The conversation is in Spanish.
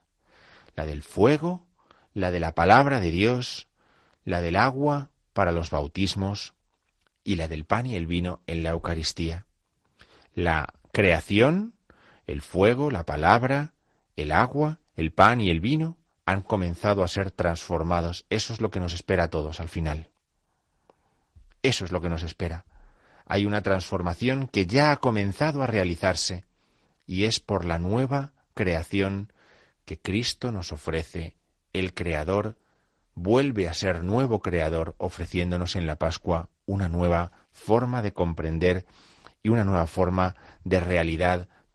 La del fuego, la de la palabra de Dios, la del agua para los bautismos y la del pan y el vino en la Eucaristía. La creación, el fuego, la palabra, el agua, el pan y el vino han comenzado a ser transformados. Eso es lo que nos espera a todos al final. Eso es lo que nos espera. Hay una transformación que ya ha comenzado a realizarse y es por la nueva creación que Cristo nos ofrece, el Creador vuelve a ser nuevo Creador ofreciéndonos en la Pascua una nueva forma de comprender y una nueva forma de realidad